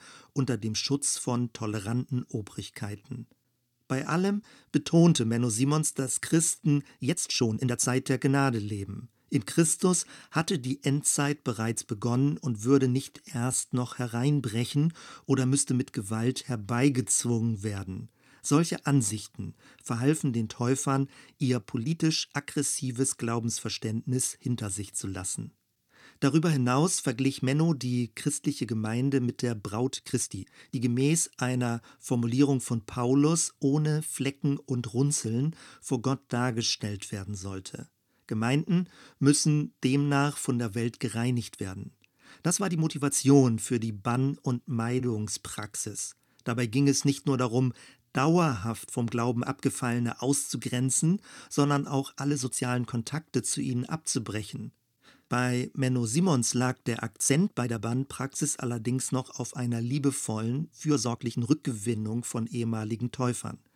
unter dem Schutz von toleranten Obrigkeiten. Bei allem betonte Menno Simons, dass Christen jetzt schon in der Zeit der Gnade leben. In Christus hatte die Endzeit bereits begonnen und würde nicht erst noch hereinbrechen oder müsste mit Gewalt herbeigezwungen werden. Solche Ansichten verhalfen den Täufern, ihr politisch aggressives Glaubensverständnis hinter sich zu lassen. Darüber hinaus verglich Menno die christliche Gemeinde mit der Braut Christi, die gemäß einer Formulierung von Paulus ohne Flecken und Runzeln vor Gott dargestellt werden sollte. Gemeinden müssen demnach von der Welt gereinigt werden. Das war die Motivation für die Bann- und Meidungspraxis. Dabei ging es nicht nur darum, dauerhaft vom Glauben Abgefallene auszugrenzen, sondern auch alle sozialen Kontakte zu ihnen abzubrechen. Bei Menno Simons lag der Akzent bei der Bannpraxis allerdings noch auf einer liebevollen, fürsorglichen Rückgewinnung von ehemaligen Täufern.